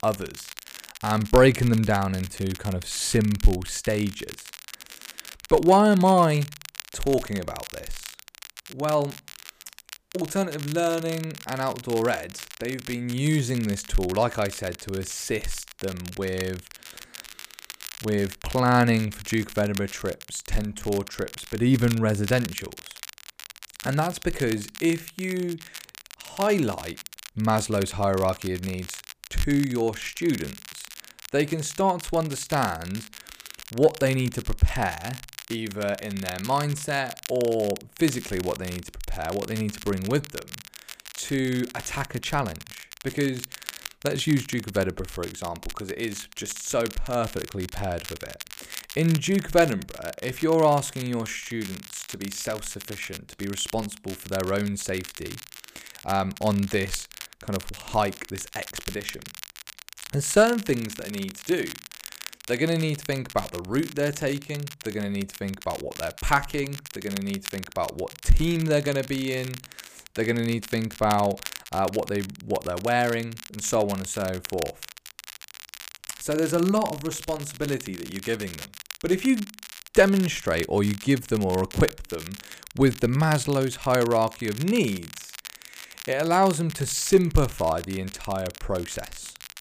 others, and breaking them down into kind of simple stages. But why am I talking about this? Well, alternative learning and outdoor ed they've been using this tool like i said to assist them with with planning for duke of edinburgh trips 10 tour trips but even residentials and that's because if you highlight maslow's hierarchy of needs to your students they can start to understand what they need to prepare either in their mindset or physically what they need to prepare what they need to bring with them to attack a challenge because let's use duke of edinburgh for example because it is just so perfectly paired with it in duke of edinburgh if you're asking your students to be self-sufficient to be responsible for their own safety um, on this kind of hike this expedition there's certain things that they need to do they're going to need to think about the route they're taking they're going to need to think about what they're packing they're going to need to think about what team they're going to be in they're going to need to think about uh, what, they, what they're wearing and so on and so forth so there's a lot of responsibility that you're giving them but if you demonstrate or you give them or equip them with the maslow's hierarchy of needs it allows them to simplify the entire process